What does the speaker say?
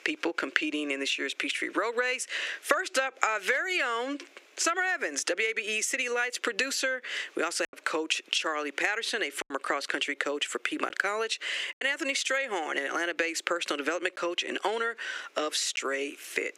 people competing in this year's Peachtree Road Race. First up, our very own Summer Evans, WABE City Lights producer. We also have Coach Charlie Patterson, a former cross country coach for Piedmont College, and Anthony Strayhorn, an Atlanta-based personal development coach and owner of Stray Fit.